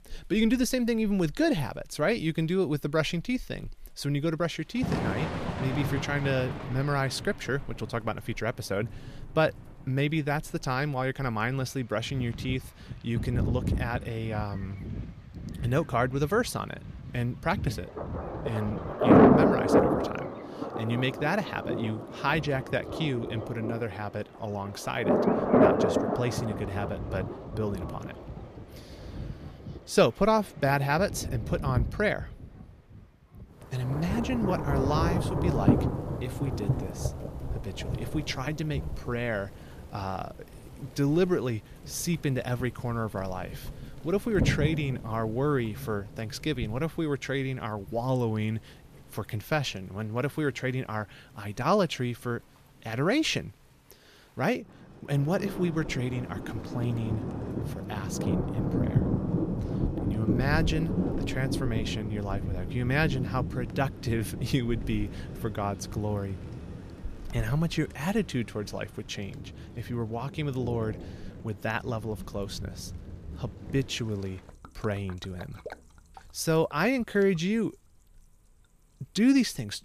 but you can do the same thing even with good habits, right? You can do it with the brushing teeth thing so when you go to brush your teeth at night maybe if you're trying to memorize scripture which we'll talk about in a future episode but maybe that's the time while you're kind of mindlessly brushing your teeth you can look at a, um, a note card with a verse on it and practice it and you know memorize it over time and you make that a habit you hijack that cue and put another habit alongside it not just replacing a good habit but building upon it so put off bad habits and put on prayer and imagine what our lives would be like if we did this habitually. If we tried to make prayer uh, deliberately seep into every corner of our life. What if we were trading our worry for Thanksgiving? What if we were trading our wallowing for confession? When? What if we were trading our idolatry for adoration? Right? And what if we were trading our complaining for asking in prayer? Can you imagine the transformation your life would have? Can you imagine how productive you would be for God's glory? And how much your attitude towards life would change if you were walking with the Lord with that level of closeness, habitually praying to Him? So I encourage you do these things.